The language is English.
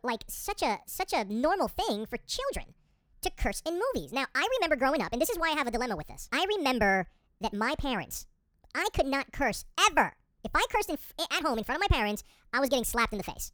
like such a, such a normal thing for children to curse in movies now i remember growing up and this is why i have a dilemma with this i remember that my parents I could not curse ever. If I cursed in f- at home in front of my parents, I was getting slapped in the face.